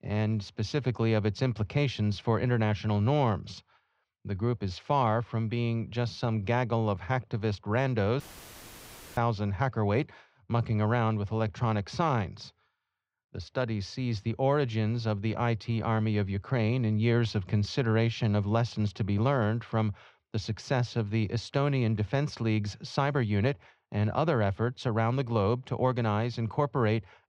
and specifically of its implications for international norms the group is far from being just some gaggle of hacktivist randos thousand hackerweight mucking around with electronic signs the study sees the origins of the it army of ukraine in years of consideration of lessons to be learned from the success of the estonian defense league's cyber unit and other efforts around the globe to organize incorporate